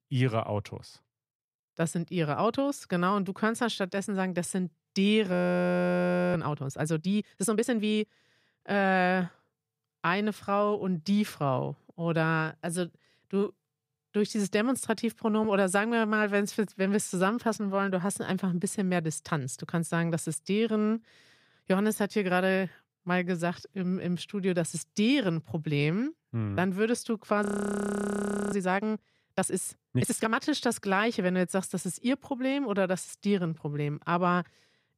ihre Autos. Das sind ihre Autos, genau. Und du kannst dann stattdessen sagen, das sind deren Autos. Also die, das ist so ein bisschen wie äh, … Eine Frau und die Frau. Oder also du durch dieses Demonstrativpronomen oder sagen wir mal, wenn wir es zusammenfassen wollen, du hast einfach ein bisschen mehr Distanz. Du kannst sagen, das ist deren, Johannes hat hier gerade mal gesagt im, im Studio, das ist deren Problem. Hm. Dann würdest du quasi sagen, das ist, Nicht. es ist grammatisch das Gleiche, wenn du jetzt sagst, das ist ihr Problem oder das ist deren Problem. Aber